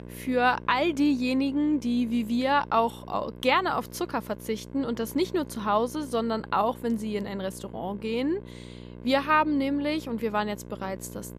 Für all diejenigen, die wie wir auch gerne auf Zucker verzichten und das nicht nur zu Hause, sondern auch wenn sie in ein Restaurant gehen. Wir haben nämlich und wir waren jetzt bereits das